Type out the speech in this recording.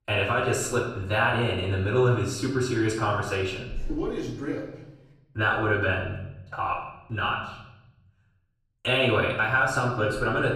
and if i just slipped that in in the middle of his super serious conversation what is drip that would have been top notch anyway i have some clips but i'm